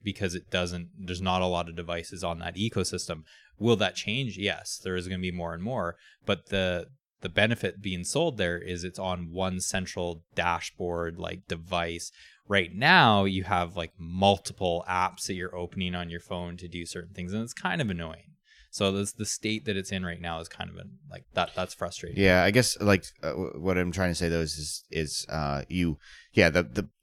because it doesn't there's not a lot of devices on that ecosystem. Will that change? Yes, there is going to be more and more, but the the benefit being sold there is it's on one central dashboard like device. Right now you have like multiple apps that you're opening on your phone to do certain things and it's kind of annoying. So the the state that it's in right now is kind of an, like that that's frustrating, yeah, I guess like uh, what I'm trying to say though is is uh you yeah that